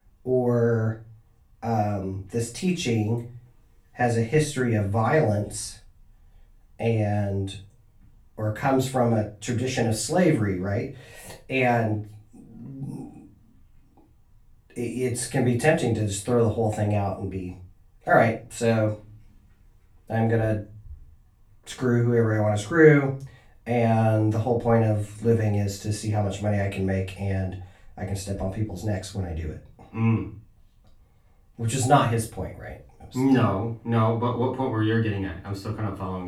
or um, this teaching has a history of violence and or comes from a tradition of slavery right and it can be tempting to just throw the whole thing out and be all right. So I'm going to screw whoever I want to screw and the whole point of living is to see how much money I can make and I can step on people's necks when I do it. Mm. Which is not his point, right? The... No. No, but what point were you getting at? I'm still kind of